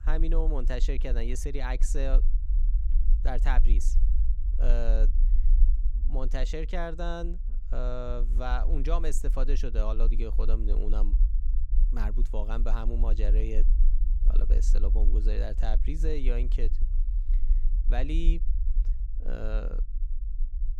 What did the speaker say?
همینو منتشر کردن یه سری عکس در تبریز منتشر کردن و اونجا هم استفاده شده حالا دیگه خدا میدونه اونم مربوط واقعا به همون ماجرای حالا به اصطلاح بمبگذاری در تبریزه یا اینکه دو... ولی آه...